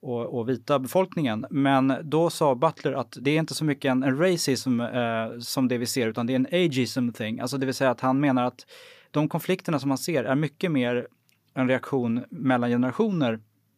och, och vita befolkningen. Men då sa Butler att det är inte så mycket en, en racism eh, som det vi ser utan det är en ageism thing. Alltså det vill säga att han menar att de konflikterna som man ser är mycket mer en reaktion mellan generationer